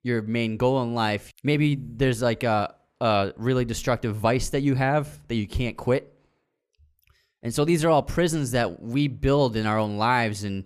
your main goal in life maybe there's like a, a really destructive vice that you have that you can't quit and so these are all prisons that we build in our own lives and